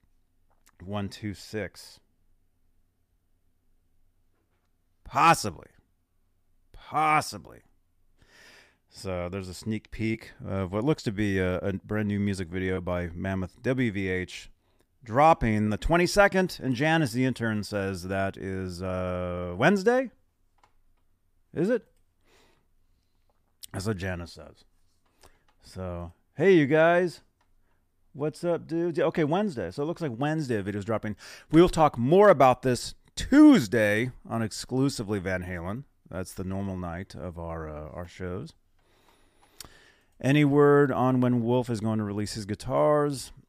one two six. Possibly, possibly. So there's a sneak peek of what looks to be a, a brand new music video by Mammoth WVH dropping the 22nd and janice the intern says that is uh wednesday is it that's what janice says so hey you guys what's up dude okay wednesday so it looks like wednesday the video's dropping we'll talk more about this tuesday on exclusively van halen that's the normal night of our uh, our shows any word on when wolf is going to release his guitars